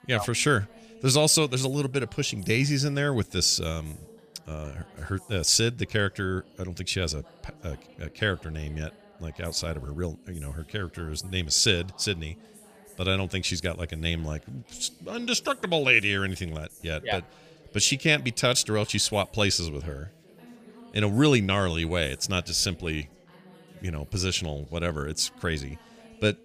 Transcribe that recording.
yeah so. for sure there's also there's a little bit of pushing daisies in there with this um uh her uh, sid the character i don't think she has a, a, a character name yet like outside of her real you know her character's name is sid sidney but i don't think she's got like a name like indestructible lady or anything that like yet yeah. but, but she can't be touched or else you swap places with her in a really gnarly way it's not just simply you know positional whatever it's crazy but